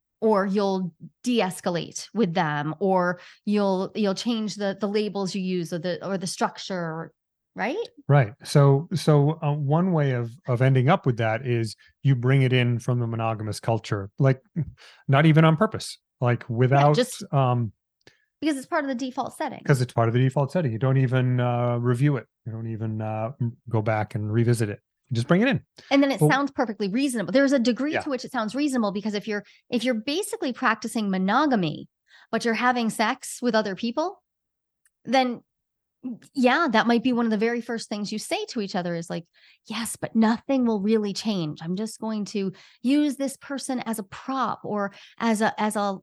or you'll de-escalate with them or you'll you'll change the the labels you use or the or the structure right right so so uh, one way of of ending up with that is you bring it in from the monogamous culture like not even on purpose like without yeah, just, um because it's part of the default setting cuz it's part of the default setting you don't even uh review it you don't even uh go back and revisit it you just bring it in and then it well, sounds perfectly reasonable there's a degree yeah. to which it sounds reasonable because if you're if you're basically practicing monogamy but you're having sex with other people then yeah, that might be one of the very first things you say to each other is like, "Yes, but nothing will really change. I'm just going to use this person as a prop or as a as a,